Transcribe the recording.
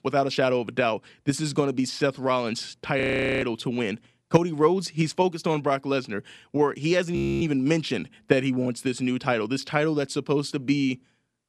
without a shadow of a doubt, this is going to be Seth Rollins' title to win. Cody Rhodes. He's focused on Brock Lesnar, where he hasn't even mentioned that he wants this new title, this title that's supposed to be